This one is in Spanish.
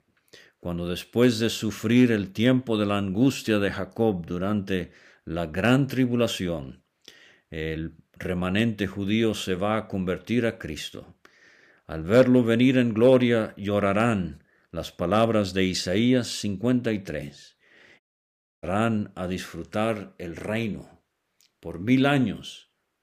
cuando después de sufrir el tiempo de la angustia de Jacob durante la gran tribulación, el remanente judío se va a convertir a Cristo. Al verlo venir en gloria, llorarán las palabras de Isaías 53. pasarán a disfrutar el reino. Por mil años,